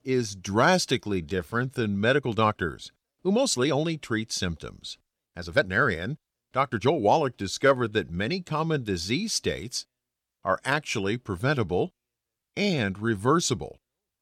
is drastically different than medical doctors, who mostly only treat symptoms. As a veterinarian, Dr. Joel Wallach discovered that many common disease states. Are actually preventable and reversible.